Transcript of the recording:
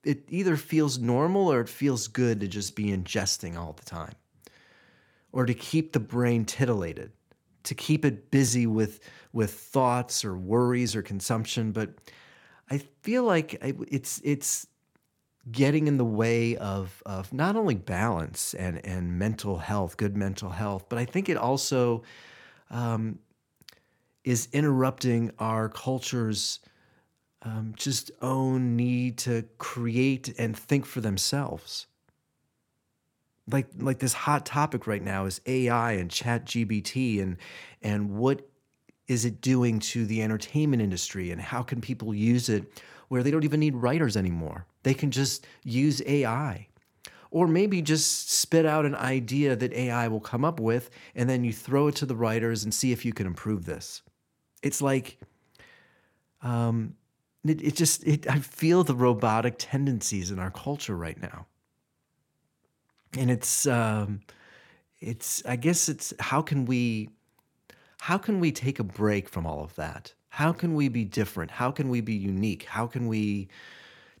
it either feels normal or it feels good to just be ingesting all the time, or to keep the brain titillated, to keep it busy with with thoughts or worries or consumption. But I feel like it's it's getting in the way of of not only balance and and mental health, good mental health, but I think it also um, is interrupting our culture's um, just own need to create and think for themselves. Like like this hot topic right now is AI and chat GBT and and what is it doing to the entertainment industry, and how can people use it? Where they don't even need writers anymore; they can just use AI, or maybe just spit out an idea that AI will come up with, and then you throw it to the writers and see if you can improve this. It's like um, it, it just—I it, feel the robotic tendencies in our culture right now, and it's—it's. Um, it's, I guess it's how can we how can we take a break from all of that how can we be different how can we be unique how can we